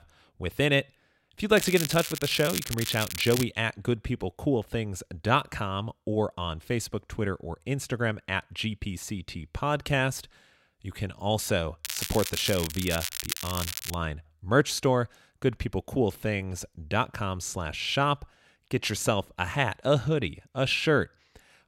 within it. If you'd like to get in touch with the show, you can reach out Joey at good or on Facebook, Twitter, or Instagram at GPCT Podcast. You can also support the show via the online merch store, good peoplecoolthings.com slash shop. Get yourself a hat, a hoodie, a shirt.